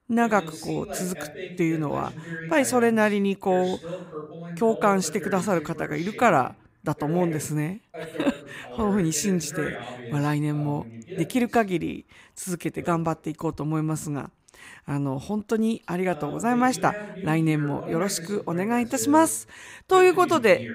長くこう続くっていうのは、やっぱりそれなりにこう、共感してくださる方がいるからだと思うんですね。そういうふうに信じて、ま来年も、できる限り続けて頑張っていこうと思いますが、あの、本当にありがとうございました。来年もよろしくお願いいたします。ということで